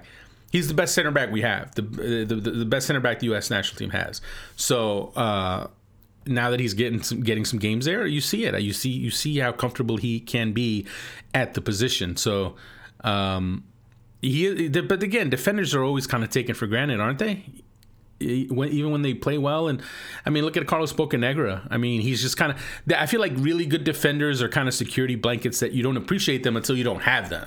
he's the best center back we have, the the, the, the best center back the U.S. national team has. So uh, now that he's getting some, getting some games there, you see it. You see you see how comfortable he can be at the position. So um, he. But again, defenders are always kind of taken for granted, aren't they? even when they play well. And I mean, look at Carlos Bocanegra. I mean, he's just kind of, I feel like really good defenders are kind of security blankets that you don't appreciate them until you don't have them